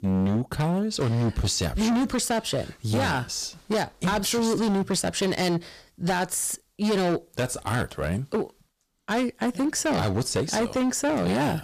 new colors or new perception new perception yes yeah, yeah. absolutely new perception and that's you know that's art right i i think so i would say so i think so yeah. yeah